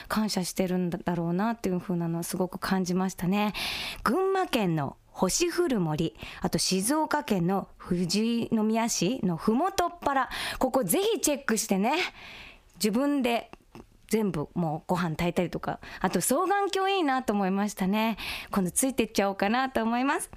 感謝してるんだろうなっていうふうなのをすごく感じましたね。群馬県の星降る森、あと静岡県の富士宮市のふもとっぱら、ここぜひチェックしてね、自分で全部もうご飯炊いたりとかあと双眼鏡いいなと思いましたね今度ついて行っちゃおうかなと思います